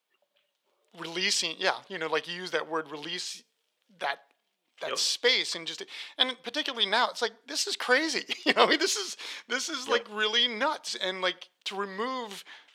releasing. Yeah, you know, like you use that word release that that nope. space and just and particularly now it's like this is crazy you know i mean this is this is like, like really nuts and like to remove